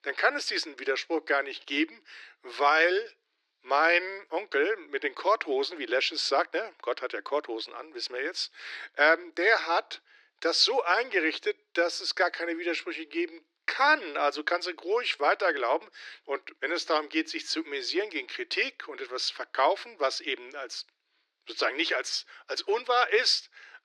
dann kann es diesen Widerspruch gar nicht geben, weil mein Onkel mit den Korthosen, wie Lesches sagt, ne? Gott hat ja Korthosen an, wissen wir jetzt, ähm, der hat das so eingerichtet, dass es gar keine Widersprüche geben kann. Also kannst du ruhig weiter glauben. Und wenn es darum geht, sich zu misieren gegen Kritik und etwas verkaufen, was eben als... Sozusagen nicht als, als unwahr ist,